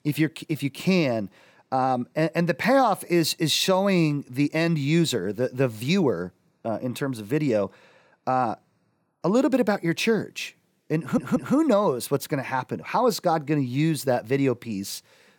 if you if you can? Um, and, and the payoff is is showing the end user, the the viewer, uh, in terms of video. Uh, a little bit about your church. And who knows what's going to happen? How is God going to use that video piece